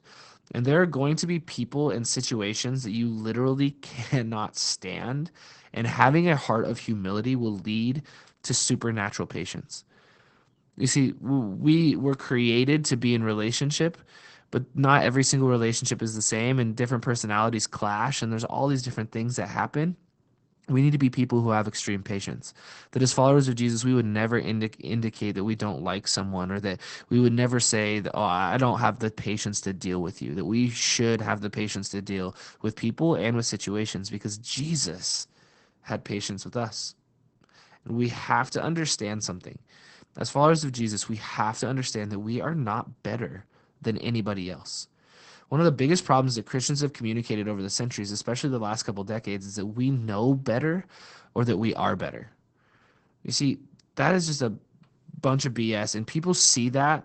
and there are going to be people and situations that you literally cannot stand. And having a heart of humility will lead to supernatural patience. You see, we were created to be in relationship. But not every single relationship is the same and different personalities clash and there's all these different things that happen. We need to be people who have extreme patience. That as followers of Jesus, we would never indi- indicate that we don't like someone or that we would never say that oh, I don't have the patience to deal with you, that we should have the patience to deal with people and with situations because Jesus had patience with us. And we have to understand something. As followers of Jesus, we have to understand that we are not better. Than anybody else. One of the biggest problems that Christians have communicated over the centuries, especially the last couple decades, is that we know better or that we are better. You see, that is just a bunch of BS, and people see that